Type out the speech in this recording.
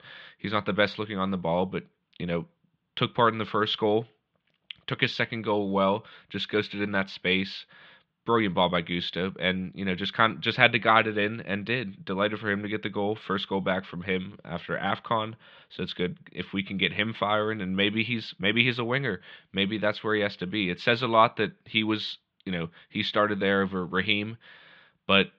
he's not the best looking on the ball but you know took part in the first goal took his second goal well just ghosted in that space brilliant ball by gusto and you know just kind of just had to guide it in and did delighted for him to get the goal first goal back from him after afcon so it's good if we can get him firing and maybe he's maybe he's a winger maybe that's where he has to be it says a lot that he was you know he started there over raheem but